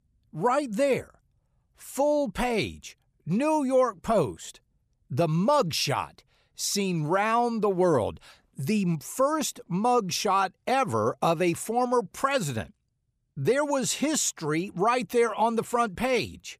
Right there, full page, New York Post, the mugshot seen round the world, the first mugshot ever of a former president. There was history right there on the front page.